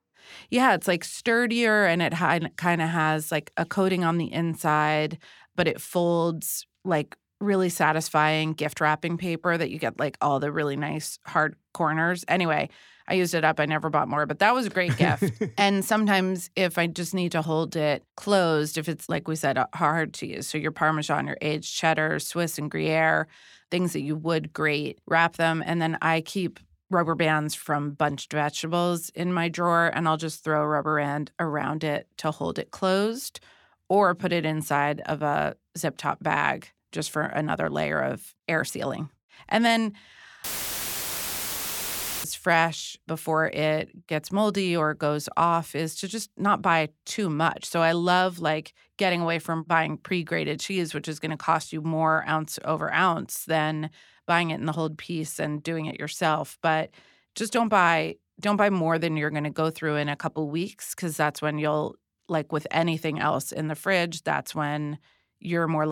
Yeah, it's like sturdier, and it ha- kind of has like a coating on the inside. But it folds like really satisfying gift wrapping paper that you get like all the really nice hard corners. Anyway, I used it up. I never bought more, but that was a great gift. And sometimes if I just need to hold it closed, if it's like we said, hard to use, so your Parmesan, your aged cheddar, Swiss, and Gruyere things that you would grate, wrap them, and then I keep. Rubber bands from bunched vegetables in my drawer, and I'll just throw a rubber band around it to hold it closed or put it inside of a zip top bag just for another layer of air sealing. And then cheese fresh before it gets moldy or goes off is to just not buy too much. So I love like getting away from buying pre-grated cheese which is going to cost you more ounce over ounce than buying it in the whole piece and doing it yourself, but just don't buy don't buy more than you're going to go through in a couple weeks cuz that's when you'll like with anything else in the fridge, that's when you're more